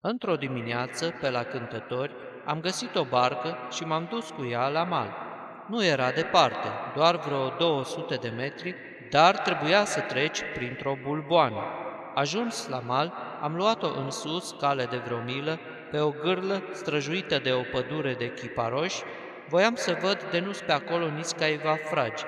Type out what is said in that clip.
Într-o dimineață, pe la cântători, am găsit o barcă și m-am dus cu ea la mal. Nu era departe, doar vreo 200 de metri, dar trebuia să treci printr-o bulboană. Ajuns la mal, am luat-o în sus, cale de vreo milă, pe o gârlă străjuită de o pădure de chiparoși voiam să văd de nu pe acolo niscaiva fragi.